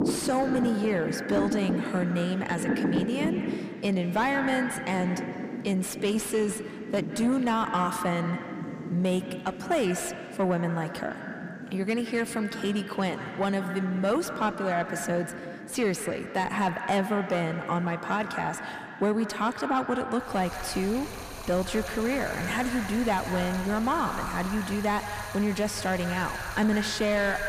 so many years building her name as a comedian in environments and in spaces that do not often make a place for women like her. You're gonna hear from Katie Quinn, one of the most popular episodes, seriously, that have ever been on my podcast, where we talked about what it looked like to build your career. And how do you do that when you're a mom? And how do you do that when you're just starting out? I'm going to share